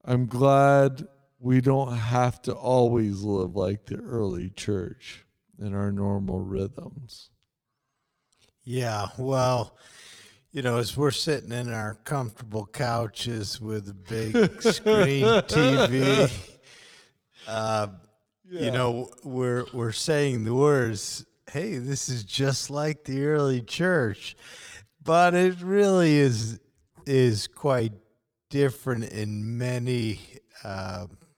i'm glad we don't have to always live like the early church in our normal rhythms yeah well you know as we're sitting in our comfortable couches with a big screen tv uh, yeah. you know we're, we're saying the words hey this is just like the early church but it really is is quite different in many